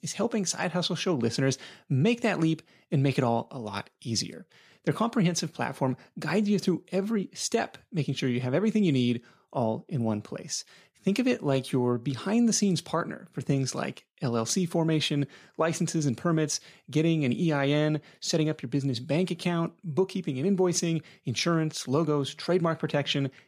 is helping side hustle show listeners make that leap and make it all a lot easier. Their comprehensive platform guides you through every step, making sure you have everything you need all in one place. Think of it like your behind the scenes partner for things like LLC formation, licenses and permits, getting an EIN, setting up your business bank account, bookkeeping and invoicing, insurance, logos, trademark protection,